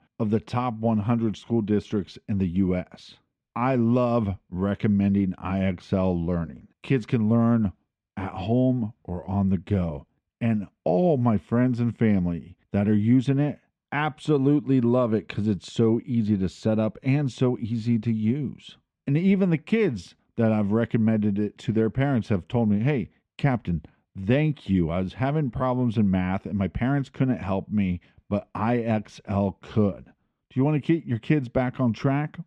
of the top 100 school districts in the u.s i love recommending ixl learning kids can learn at home or on the go. And all my friends and family that are using it absolutely love it because it's so easy to set up and so easy to use. And even the kids that I've recommended it to their parents have told me, hey, Captain, thank you. I was having problems in math and my parents couldn't help me, but IXL could. Do you want to get your kids back on track